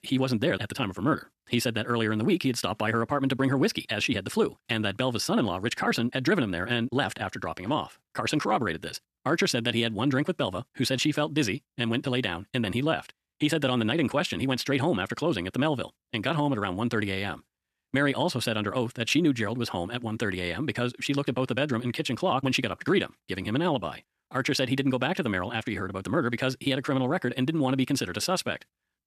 he wasn't there at the time of her murder. He said that earlier in the week he had stopped by her apartment to bring her whiskey, as she had the flu, and that Belva's son in law, Rich Carson, had driven him there and left after dropping him off. Carson corroborated this. Archer said that he had one drink with Belva, who said she felt dizzy and went to lay down, and then he left. He said that on the night in question he went straight home after closing at the Melville and got home at around 1:30 a.m mary also said under oath that she knew gerald was home at 1.30 a.m because she looked at both the bedroom and kitchen clock when she got up to greet him giving him an alibi archer said he didn't go back to the merrill after he heard about the murder because he had a criminal record and didn't want to be considered a suspect